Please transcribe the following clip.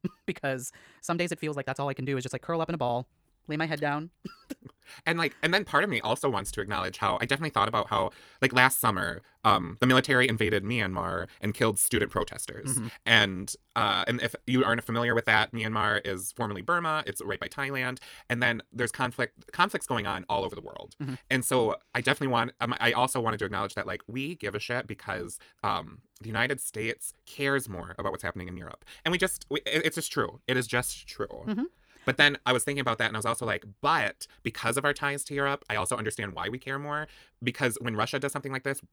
because some days it feels like that's all I can do is just like curl up in a ball, lay my head down, and like, and then part of me also wants to acknowledge how I definitely thought about how, like last summer, um, the military invaded Myanmar and killed student protesters, mm-hmm. and uh, and if you aren't familiar with that, Myanmar is formerly Burma. It's right by Thailand. And then there's conflict, conflicts going on all over the world, mm-hmm. and so I definitely want. Um, I also wanted to acknowledge that, like, we give a shit because um, the United States cares more about what's happening in Europe, and we just we. It, it's just true. It is just true. Mm-hmm. But then I was thinking about that, and I was also like, but because of our ties to Europe, I also understand why we care more, because when Russia does something like this,